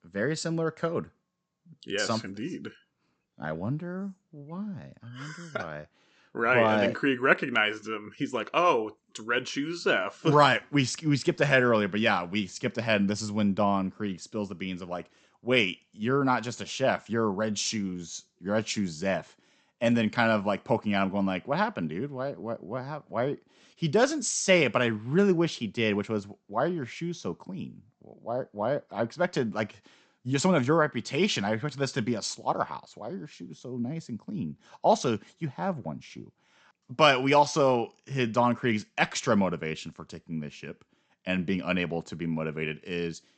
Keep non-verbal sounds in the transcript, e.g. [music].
Very similar code. Yes, Something. indeed. I wonder why. I wonder why. [laughs] right, why. and then Krieg recognized him. He's like, "Oh, it's Red Shoes Zeph. Right, we we skipped ahead earlier, but yeah, we skipped ahead, and this is when Don Krieg spills the beans of like, "Wait, you're not just a chef. You're Red Shoes. You're Red Shoes Zeph. And then kind of like poking out, going like, "What happened, dude? Why? What? What? Hap- why? He doesn't say it, but I really wish he did. Which was, why are your shoes so clean? Why? Why? I expected like." You're someone of your reputation. I expected this to be a slaughterhouse. Why are your shoes so nice and clean? Also, you have one shoe. But we also had Don Krieg's extra motivation for taking this ship and being unable to be motivated is